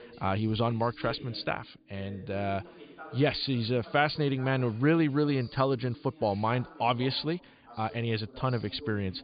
uh, he was on mark tressman's staff and uh, yes he's a fascinating man a really really intelligent football mind obviously uh, and he has a ton of experience